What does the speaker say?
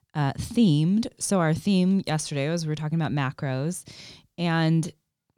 uh, themed. So our theme yesterday was we were talking about macros, and